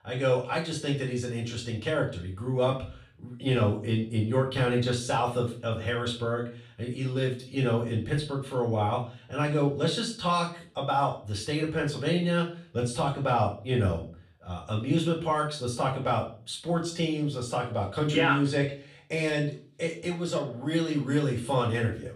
i go i just think that he's an interesting character he grew up you know in, in york county just south of, of harrisburg he lived you know in pittsburgh for a while and i go let's just talk about the state of pennsylvania let's talk about you know uh, amusement parks let's talk about sports teams let's talk about country yeah. music and it was a really really fun interview